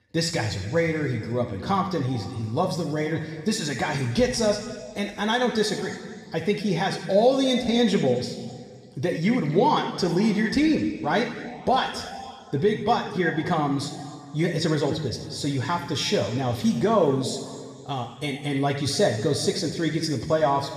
this guy's a Raider. He grew up in Compton. He's he loves the Raiders. This is a guy who gets us, and and I don't disagree. I think he has all the intangibles that you would want to lead your team, right? But the big but here becomes you it's a results business. So you have to show now if he goes. Uh, and, and like you said, goes six and three, gets in the playoffs,